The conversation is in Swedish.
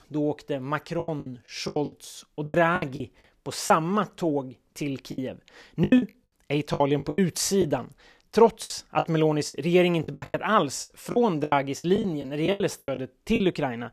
Då åkte Macron, Scholz och Draghi på samma tåg till Kiev. Nu är Italien på utsidan, trots att Melonis regering inte backat alls från Draghis linje när det gäller stödet till Ukraina.